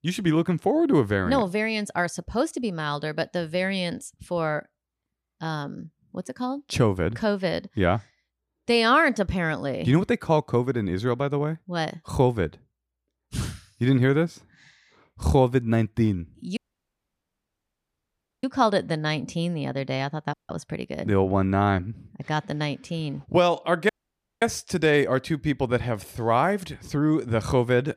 You should be looking forward to a variant. No variants are supposed to be milder, but the variants for, um, what's it called? Chovid. COVID. Yeah. They aren't apparently. Do you know what they call COVID in Israel, by the way. What? COVID. you didn't hear this? COVID nineteen. You called it the nineteen the other day. I thought that was pretty good. The old one nine. I got the nineteen. Well, our guests today are two people that have thrived through the COVID